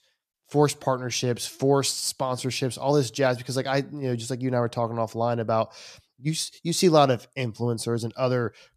forced partnerships forced sponsorships all this jazz because like i you know just like you and i were talking offline about you you see a lot of influencers and other